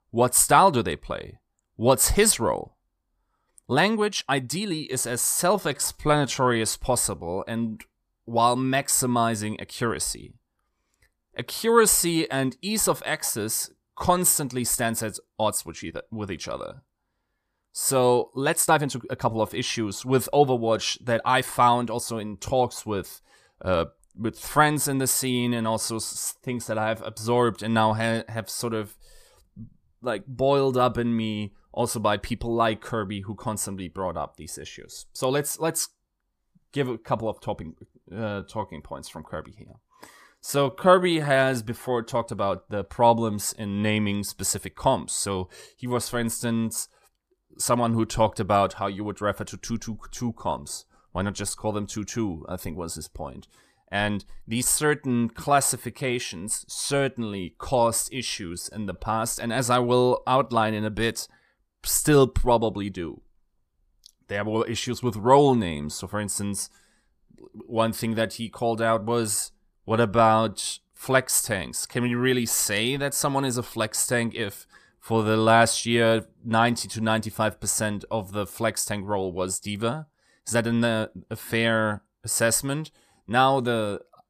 What style do they play? What's his role? Language ideally is as self explanatory as possible and while maximizing accuracy. Accuracy and ease of access constantly stands at odds with either with each other so let's dive into a couple of issues with overwatch that i found also in talks with uh, with friends in the scene and also s- things that i've absorbed and now ha- have sort of like boiled up in me also by people like kirby who constantly brought up these issues so let's let's give a couple of talking uh, talking points from kirby here so Kirby has before talked about the problems in naming specific comps. So he was, for instance, someone who talked about how you would refer to two-two-two comps. Why not just call them two-two? I think was his point. And these certain classifications certainly caused issues in the past, and as I will outline in a bit, still probably do. There were issues with role names. So, for instance, one thing that he called out was. What about flex tanks? Can we really say that someone is a flex tank if for the last year 90 to 95% of the flex tank role was diva? Is that in the, a fair assessment? Now the